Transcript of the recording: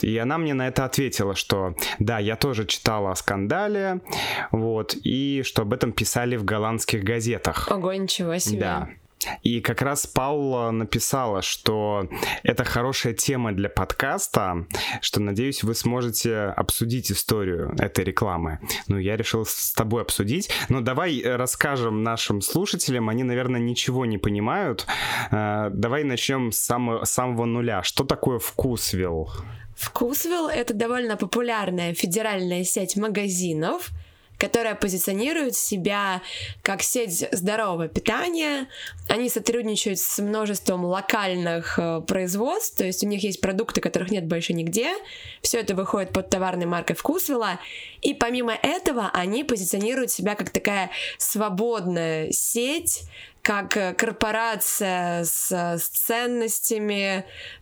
и она мне на это ответила, что да, я тоже читала о скандале, вот, и что об этом писали в голландских газетах. Ого, ничего себе. Да. И как раз Паула написала, что это хорошая тема для подкаста, что надеюсь вы сможете обсудить историю этой рекламы. Ну, я решил с тобой обсудить. Но давай расскажем нашим слушателям, они, наверное, ничего не понимают. Давай начнем с самого нуля. Что такое Вкусвилл? Вкусвилл это довольно популярная федеральная сеть магазинов, которая позиционирует себя как сеть здорового питания. Они сотрудничают с множеством локальных производств, то есть у них есть продукты, которых нет больше нигде. Все это выходит под товарной маркой Вкусвела. И помимо этого они позиционируют себя как такая свободная сеть, как корпорация с, с ценностями,